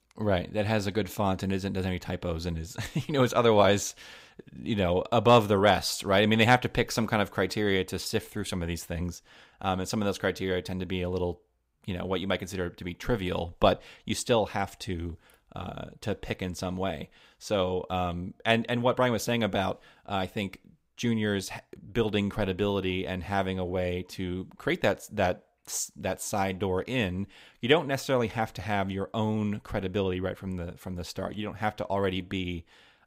right that has a good font and doesn't have any typos and is you know it's otherwise you know, above the rest, right? I mean, they have to pick some kind of criteria to sift through some of these things, um, and some of those criteria tend to be a little, you know, what you might consider to be trivial. But you still have to, uh, to pick in some way. So, um, and and what Brian was saying about, uh, I think juniors building credibility and having a way to create that that that side door in, you don't necessarily have to have your own credibility right from the from the start. You don't have to already be.